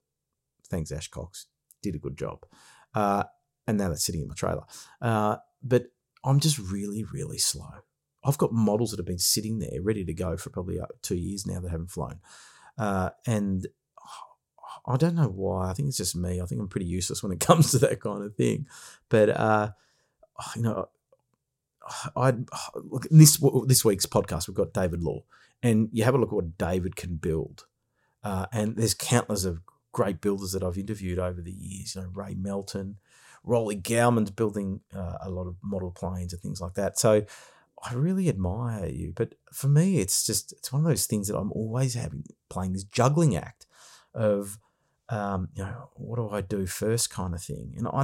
Thanks, Ash Cox. Did a good job. Uh, and now that's sitting in my trailer. Uh, but I'm just really, really slow. I've got models that have been sitting there ready to go for probably uh, two years now that haven't flown. Uh, and I don't know why. I think it's just me. I think I'm pretty useless when it comes to that kind of thing. But, uh, you know, I look this this week's podcast, we've got David Law. And you have a look at what David can build. Uh, and there's countless of great builders that I've interviewed over the years, you know, Ray Melton, Rolly Gowman's building uh, a lot of model planes and things like that. So, I really admire you, but for me it's just it's one of those things that I'm always having playing this juggling act of um, you know what do I do first kind of thing and I